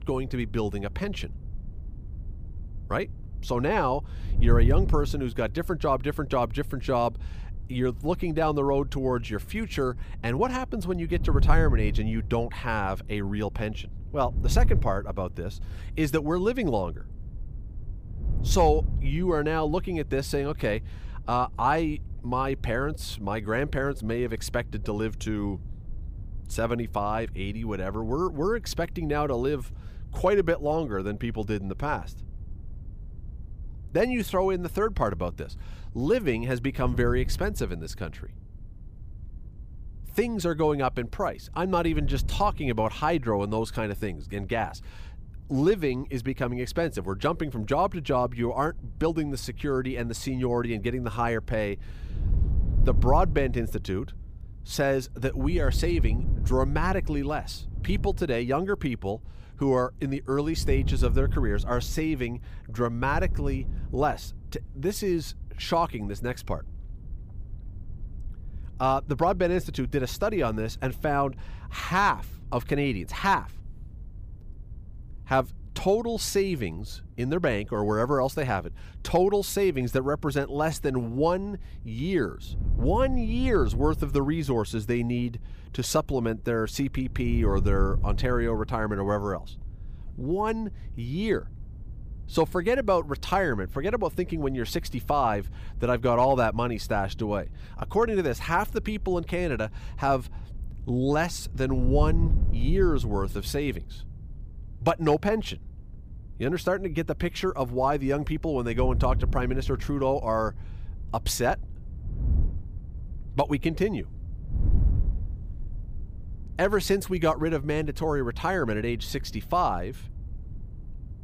going to be building a pension right so now you're a young person who's got different job different job different job you're looking down the road towards your future and what happens when you get to retirement age and you don't have a real pension well the second part about this is that we're living longer so you are now looking at this saying okay uh, i my parents my grandparents may have expected to live to 75 80 whatever we're we're expecting now to live quite a bit longer than people did in the past then you throw in the third part about this. Living has become very expensive in this country. Things are going up in price. I'm not even just talking about hydro and those kind of things and gas. Living is becoming expensive. We're jumping from job to job. You aren't building the security and the seniority and getting the higher pay. The Broadband Institute says that we are saving dramatically less. People today, younger people, who are in the early stages of their careers are saving dramatically less. This is shocking, this next part. Uh, the Broadband Institute did a study on this and found half of Canadians, half, have total savings in their bank or wherever else they have it, total savings that represent less than one year's. 1 years worth of the resources they need to supplement their CPP or their Ontario retirement or whatever else. 1 year. So forget about retirement. Forget about thinking when you're 65 that I've got all that money stashed away. According to this, half the people in Canada have less than 1 years worth of savings. But no pension. You're starting to you get the picture of why the young people when they go and talk to Prime Minister Trudeau are upset. But we continue. Ever since we got rid of mandatory retirement at age 65,